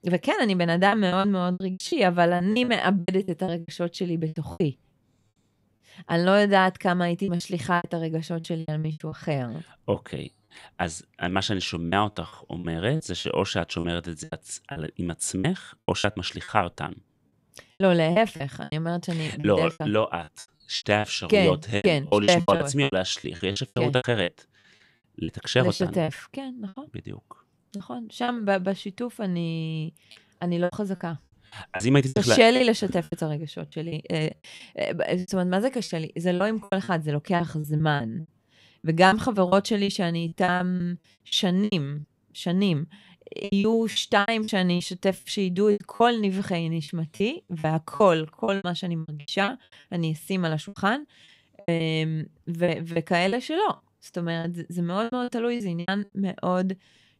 וכן, אני בן אדם מאוד מאוד רגשי, אבל אני מאבדת את הרגשות שלי בתוכי. אני לא יודעת כמה הייתי משליכה את הרגשות שלי על מישהו אחר. אוקיי. אז מה שאני שומע אותך אומרת, זה שאו שאת שומרת את זה עם עצמך, או שאת משליכה אותן. לא, להפך, אני אומרת שאני... בדרך לא לא את, שתי האפשרויות הן, או לשמור על עצמי או להשליך, יש אפשרות אחרת, לתקשר אותן. לשתף, כן, נכון. בדיוק. נכון, שם בשיתוף אני לא חזקה. אז אם הייתי צריך... קשה לי לשתף את הרגשות שלי. זאת אומרת, מה זה קשה לי? זה לא עם כל אחד, זה לוקח זמן. וגם חברות שלי שאני איתן שנים, שנים, יהיו שתיים שאני אשתף, שידעו את כל נבחי נשמתי, והכול, כל מה שאני מרגישה, אני אשים על השולחן, ו- וכאלה שלא. זאת אומרת, זה מאוד מאוד תלוי, זה עניין מאוד